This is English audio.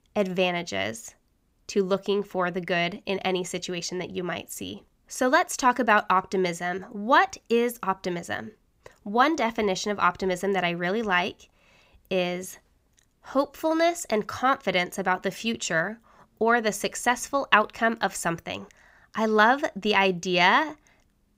advantages to looking for the good in any situation that you might see. So, let's talk about optimism. What is optimism? One definition of optimism that I really like is hopefulness and confidence about the future or the successful outcome of something. I love the idea